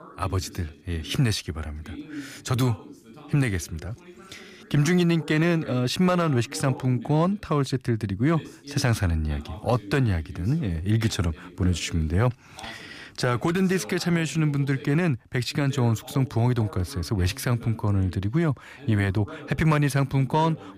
아버지들 예, 힘내시기 바랍니다. 저도 힘내겠습니다. 김중기 님께는 어, 10만 원 외식상품권 타월 세트를 드리고요. 세상 사는 이야기 어떤 이야기든 예, 일기처럼 보내주시면 돼요. 자 고든 디스크에 참여해 주시는 분들께는 100시간 좋은 숙성 붕어이 돈가스에서 외식 상품권을 드리고요. 이외에도 해피머니 상품권,